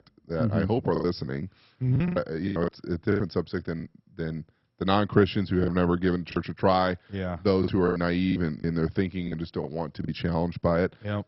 that mm-hmm. i hope are listening mm-hmm. but I, you know it's a different subsect than than the non-christians who have never given church a try yeah those who are naive in, in their thinking and just don't want to be challenged by it yep.